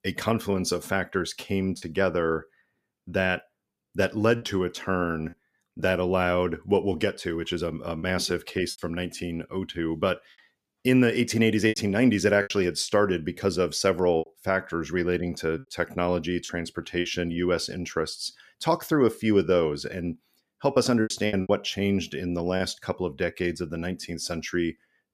a confluence of factors came together that, that led to a turn that allowed what we'll get to, which is a, a massive case from 1902. But in the 1880s, 1890s, it actually had started because of several factors relating to technology, transportation, US interests. Talk through a few of those and help us understand what changed in the last couple of decades of the 19th century